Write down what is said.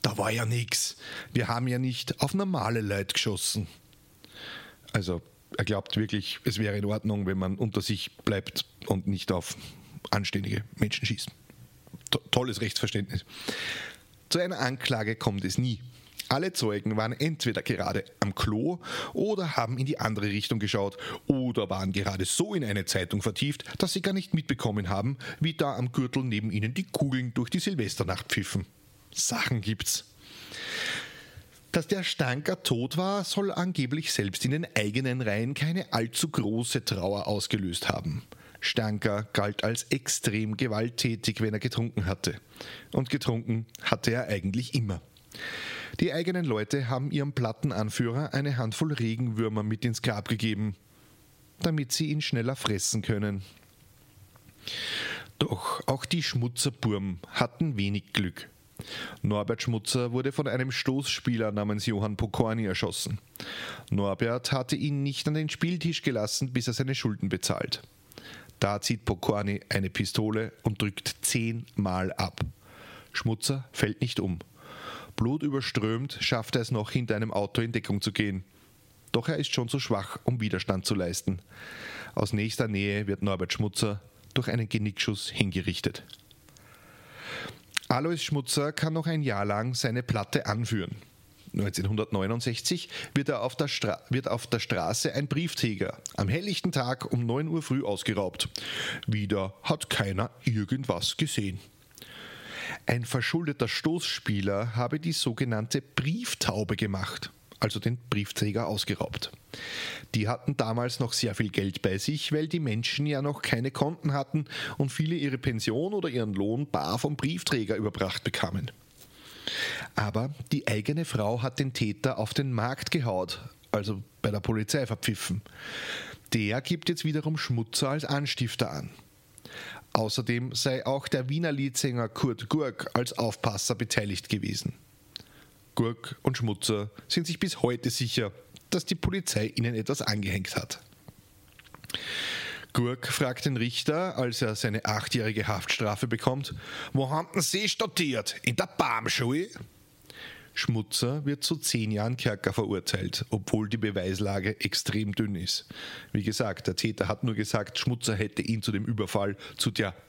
Da war ja nichts. Wir haben ja nicht auf normale Leute geschossen. Also, er glaubt wirklich, es wäre in Ordnung, wenn man unter sich bleibt und nicht auf anständige Menschen schießt. To- tolles Rechtsverständnis. Zu einer Anklage kommt es nie. Alle Zeugen waren entweder gerade am Klo oder haben in die andere Richtung geschaut oder waren gerade so in eine Zeitung vertieft, dass sie gar nicht mitbekommen haben, wie da am Gürtel neben ihnen die Kugeln durch die Silvesternacht pfiffen. Sachen gibt's. Dass der Stanker tot war, soll angeblich selbst in den eigenen Reihen keine allzu große Trauer ausgelöst haben. Stanker galt als extrem gewalttätig, wenn er getrunken hatte. Und getrunken hatte er eigentlich immer. Die eigenen Leute haben ihrem Plattenanführer eine Handvoll Regenwürmer mit ins Grab gegeben, damit sie ihn schneller fressen können. Doch auch die Schmutzerburm hatten wenig Glück. Norbert Schmutzer wurde von einem Stoßspieler namens Johann Pokorny erschossen. Norbert hatte ihn nicht an den Spieltisch gelassen, bis er seine Schulden bezahlt. Da zieht Pokorny eine Pistole und drückt zehnmal ab. Schmutzer fällt nicht um. Blut überströmt schafft er es noch, hinter einem Auto in Deckung zu gehen. Doch er ist schon zu so schwach, um Widerstand zu leisten. Aus nächster Nähe wird Norbert Schmutzer durch einen Genickschuss hingerichtet. Alois Schmutzer kann noch ein Jahr lang seine Platte anführen. 1969 wird er auf der, Stra- wird auf der Straße ein Brieftäger, am helllichten Tag um 9 Uhr früh ausgeraubt. Wieder hat keiner irgendwas gesehen. Ein verschuldeter Stoßspieler habe die sogenannte Brieftaube gemacht, also den Briefträger ausgeraubt. Die hatten damals noch sehr viel Geld bei sich, weil die Menschen ja noch keine Konten hatten und viele ihre Pension oder ihren Lohn bar vom Briefträger überbracht bekamen. Aber die eigene Frau hat den Täter auf den Markt gehaut, also bei der Polizei verpfiffen. Der gibt jetzt wiederum Schmutzer als Anstifter an. Außerdem sei auch der Wiener Liedsänger Kurt Gurk als Aufpasser beteiligt gewesen. Gurk und Schmutzer sind sich bis heute sicher, dass die Polizei ihnen etwas angehängt hat. Gurk fragt den Richter, als er seine achtjährige Haftstrafe bekommt: Wo haben Sie studiert? In der Barmschule? Schmutzer wird zu zehn Jahren Kerker verurteilt, obwohl die Beweislage extrem dünn ist. Wie gesagt, der Täter hat nur gesagt, Schmutzer hätte ihn zu dem Überfall, zu der